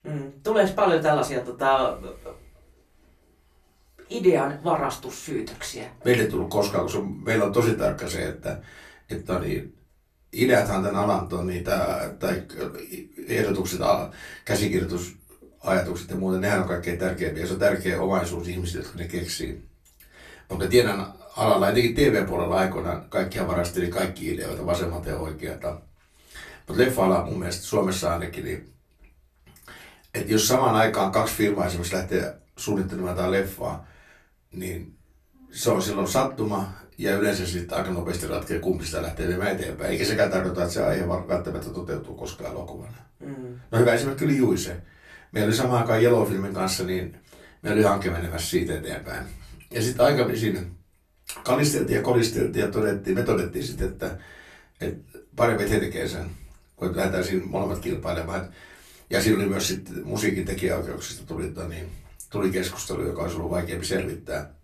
Tuleeko paljon tällaisia tota idean varastussyytöksiä? Meillä ei tullut koskaan, koska meillä on tosi tarkka se, että, että niin, ideat on tämän alan, niin tämä, tai, ehdotukset, käsikirjoitusajatukset ja muuten, nehän on kaikkein tärkeimpiä. se on tärkeä omaisuus ihmisille, jotka ne keksii. Mutta me tiedän alalla, etenkin TV-puolella aikoinaan, kaikkia varasteli kaikki ideoita vasemmalta ja oikealta. Mutta leffa-ala mun mielestä Suomessa ainakin, niin, että jos samaan aikaan kaksi firmaa esimerkiksi lähtee suunnittelemaan tätä leffaa, niin se on silloin sattuma ja yleensä sitten aika nopeasti ratkeaa, kumpi sitä lähtee viemään eteenpäin. Eikä sekään tarkoita, että se aihe välttämättä toteutuu koskaan elokuvana. Mm. No hyvä esimerkki oli Juise. Meillä oli samaan aikaan Jelo-filmin kanssa, niin me oli hanke menemässä siitä eteenpäin. Ja sitten aika siinä kalisteltiin ja kolisteltiin ja todettiin, me todettiin sitten, että, että et he tekee sen, kun lähdetään siinä molemmat kilpailemaan. Ja silloin myös sitten musiikin tekijäoikeuksista tuli, to, niin tuli keskustelu, joka olisi ollut vaikeampi selvittää,